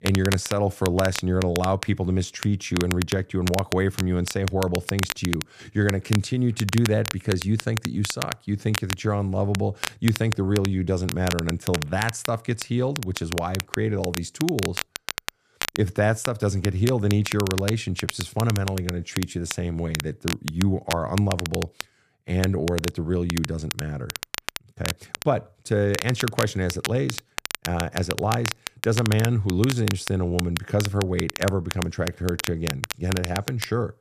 and you're going to settle for less and you're going to allow people to mistreat you and reject you and walk away from you and say horrible things to you you're going to continue to do that because you think that you suck you think that you're unlovable you think the real you doesn't matter and until that stuff gets healed which is why i've created all these tools if that stuff doesn't get healed, then each of your relationships is fundamentally going to treat you the same way—that you are unlovable, and/or that the real you doesn't matter. Okay. But to answer your question as it lays, uh, as it lies, does a man who loses interest in a woman because of her weight ever become attracted to her to, again? Can it happen? Sure.